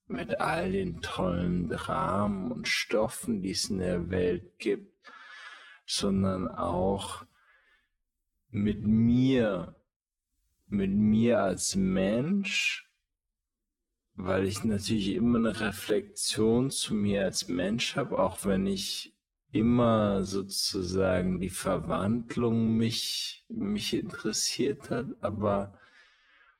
mit all den tollen Dramen und Stoffen, die es in der Welt gibt, sondern auch mit mir, mit mir als Mensch. Weil ich natürlich immer eine Reflexion zu mir als Mensch habe, auch wenn ich immer sozusagen die Verwandlung mich, mich interessiert hat, aber